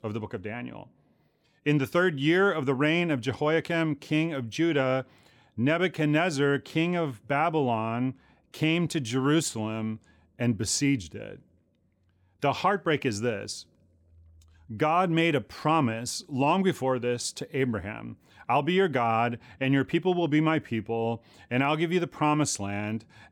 of the book of Daniel. In the third year of the reign of Jehoiakim, king of Judah, Nebuchadnezzar, king of Babylon, came to Jerusalem and besieged it. The heartbreak is this God made a promise long before this to Abraham I'll be your God, and your people will be my people, and I'll give you the promised land,